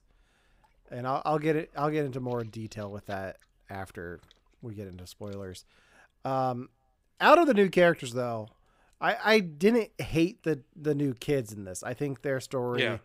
And I'll, I'll get it. I'll get into more detail with that after we get into spoilers um, out of the new characters though. I, I didn't hate the, the new kids in this. I think their story yeah.